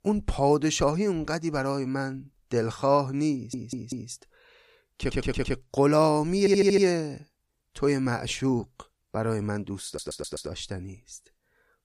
اون پادشاهی اونقدی برای من دلخواه نیست که غلامی توی معشوق برای من دوست داشتنی است